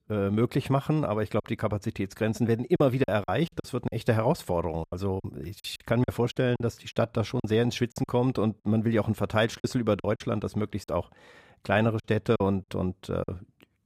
möglich machen, aber ich glaube, die Kapazitätsgrenzen werden immer wieder erreicht. Das wird eine echte Herausforderung. Also ich kann mir vorstellen, dass die Stadt da schon sehr ins Schwitzen kommt und man will ja auch einen Verteilschlüssel über Deutschland, dass möglichst auch kleinere Städte und, und